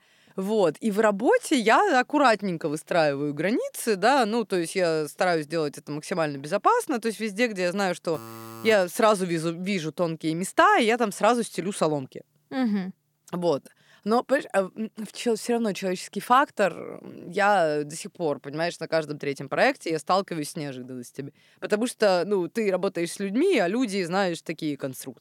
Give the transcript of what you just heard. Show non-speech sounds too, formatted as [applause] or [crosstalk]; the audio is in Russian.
вот, и в работе я аккуратненько выстраиваю границы, да, ну, то есть я стараюсь делать это максимально безопасно, то есть везде, где я знаю, что я сразу визу, вижу тонкие места, и я там сразу стелю соломки, [пишут] вот. Но, понимаешь, все равно человеческий фактор. Я до сих пор, понимаешь, на каждом третьем проекте я сталкиваюсь с неожиданностями. Потому что, ну, ты работаешь с людьми, а люди, знаешь, такие